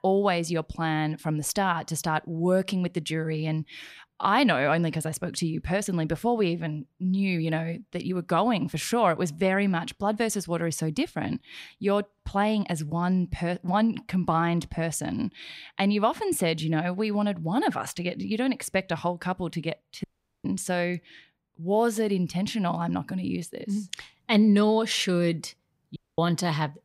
always your plan from the start to start working with the jury? And I know only because I spoke to you personally before we even knew, you know, that you were going for sure. It was very much blood versus water is so different. You're playing as one per one combined person. And you've often said, you know, we wanted one of us to get, you don't expect a whole couple to get to end. So was it intentional i'm not going to use this mm-hmm. and nor should you want to have